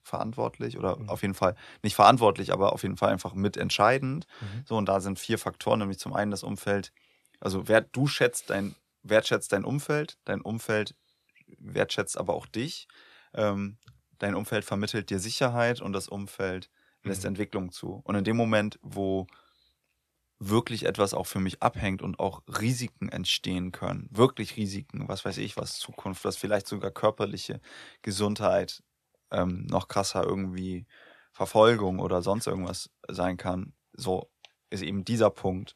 verantwortlich oder Mhm. auf jeden Fall nicht verantwortlich, aber auf jeden Fall einfach mitentscheidend. Mhm. So, und da sind vier Faktoren, nämlich zum einen das Umfeld, also du schätzt dein, wertschätzt dein Umfeld, dein Umfeld wertschätzt aber auch dich. Ähm, Dein Umfeld vermittelt dir Sicherheit und das Umfeld lässt Mhm. Entwicklung zu. Und in dem Moment, wo wirklich etwas auch für mich abhängt und auch Risiken entstehen können, wirklich Risiken, was weiß ich, was Zukunft, was vielleicht sogar körperliche Gesundheit ähm, noch krasser irgendwie Verfolgung oder sonst irgendwas sein kann. So ist eben dieser Punkt,